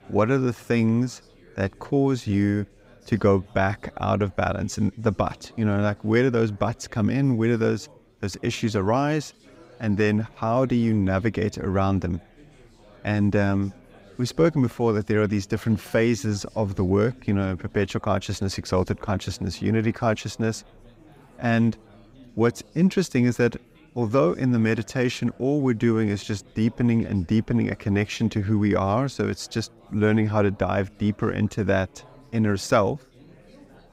what are the things that cause you to go back out of balance and the but, you know, like where do those butts come in? Where do those those issues arise? And then how do you navigate around them? And um, we've spoken before that there are these different phases of the work, you know, perpetual consciousness, exalted consciousness, unity consciousness. And what's interesting is that Although in the meditation, all we're doing is just deepening and deepening a connection to who we are. So it's just learning how to dive deeper into that inner self.